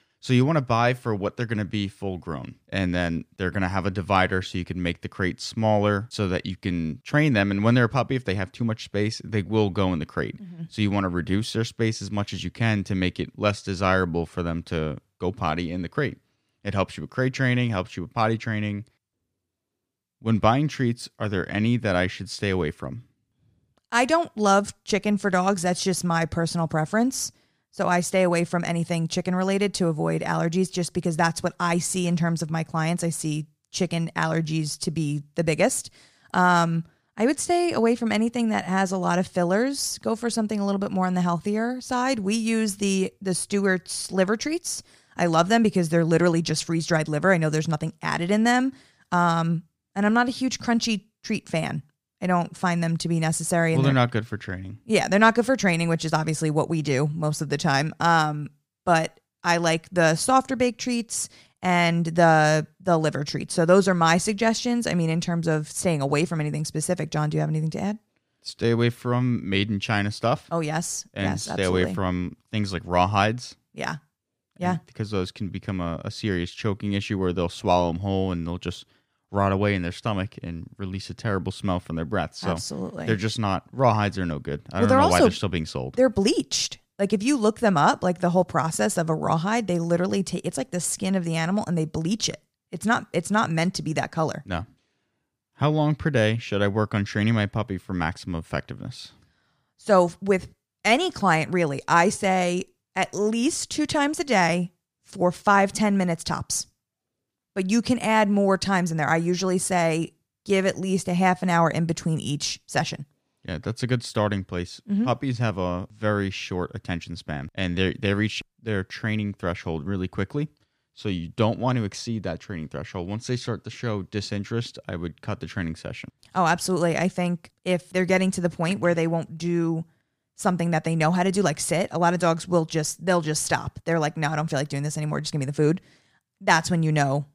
So, you wanna buy for what they're gonna be full grown, and then they're gonna have a divider so you can make the crate smaller so that you can train them. And when they're a puppy, if they have too much space, they will go in the crate. Mm-hmm. So, you wanna reduce their space as much as you can to make it less desirable for them to go potty in the crate. It helps you with crate training. Helps you with potty training. When buying treats, are there any that I should stay away from? I don't love chicken for dogs. That's just my personal preference. So I stay away from anything chicken-related to avoid allergies. Just because that's what I see in terms of my clients. I see chicken allergies to be the biggest. Um, I would stay away from anything that has a lot of fillers. Go for something a little bit more on the healthier side. We use the the Stewart's liver treats. I love them because they're literally just freeze dried liver. I know there's nothing added in them, um, and I'm not a huge crunchy treat fan. I don't find them to be necessary. And well, they're, they're not good for training. Yeah, they're not good for training, which is obviously what we do most of the time. Um, but I like the softer baked treats and the the liver treats. So those are my suggestions. I mean, in terms of staying away from anything specific, John, do you have anything to add? Stay away from made in China stuff. Oh yes, and yes, stay absolutely. away from things like raw hides. Yeah. Yeah. Because those can become a, a serious choking issue where they'll swallow them whole and they'll just rot away in their stomach and release a terrible smell from their breath. So Absolutely. they're just not rawhides are no good. I but don't know also, why they're still being sold. They're bleached. Like if you look them up, like the whole process of a rawhide, they literally take it's like the skin of the animal and they bleach it. It's not it's not meant to be that color. No. How long per day should I work on training my puppy for maximum effectiveness? So with any client, really, I say at least two times a day for five ten minutes tops, but you can add more times in there. I usually say give at least a half an hour in between each session. Yeah, that's a good starting place. Mm-hmm. Puppies have a very short attention span, and they they reach their training threshold really quickly. So you don't want to exceed that training threshold. Once they start to the show disinterest, I would cut the training session. Oh, absolutely. I think if they're getting to the point where they won't do. Something that they know how to do, like sit, a lot of dogs will just, they'll just stop. They're like, no, I don't feel like doing this anymore. Just give me the food. That's when you know